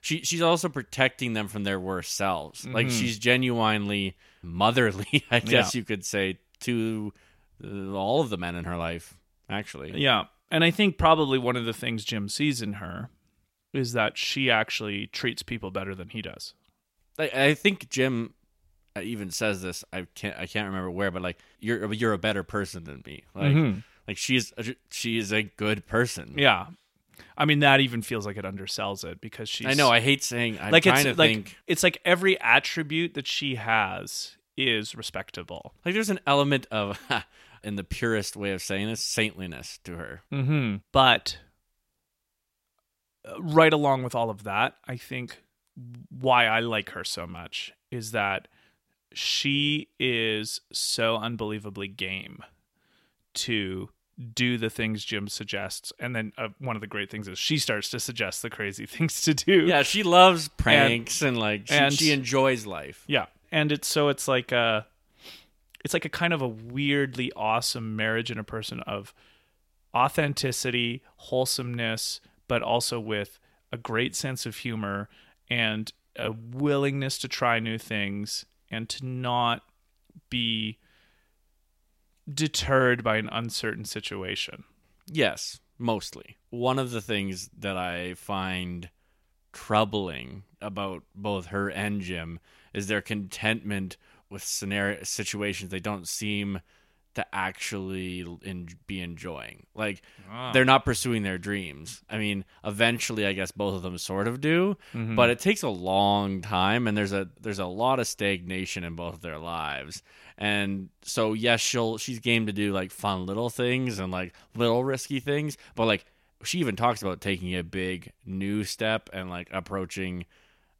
she's also protecting them from their worst selves. Mm-hmm. Like she's genuinely motherly, I yeah. guess you could say to all of the men in her life. Actually, yeah. And I think probably one of the things Jim sees in her is that she actually treats people better than he does. I, I think Jim even says this. I can't. I can't remember where, but like you're you're a better person than me. Like. Mm-hmm. Like shes she is a good person. yeah I mean that even feels like it undersells it because she's... I know I hate saying I like, I'm like it's like think. it's like every attribute that she has is respectable. like there's an element of in the purest way of saying this saintliness to her mm-hmm. but right along with all of that, I think why I like her so much is that she is so unbelievably game. To do the things Jim suggests, and then uh, one of the great things is she starts to suggest the crazy things to do. Yeah, she loves pranks and, and like, she, and she enjoys life. Yeah, and it's so it's like a, it's like a kind of a weirdly awesome marriage in a person of authenticity, wholesomeness, but also with a great sense of humor and a willingness to try new things and to not be. Deterred by an uncertain situation, yes, mostly one of the things that I find troubling about both her and Jim is their contentment with scenario situations they don't seem to actually in- be enjoying like oh. they're not pursuing their dreams. I mean, eventually, I guess both of them sort of do, mm-hmm. but it takes a long time and there's a there's a lot of stagnation in both of their lives. And so yes, she'll she's game to do like fun little things and like little risky things, but like she even talks about taking a big new step and like approaching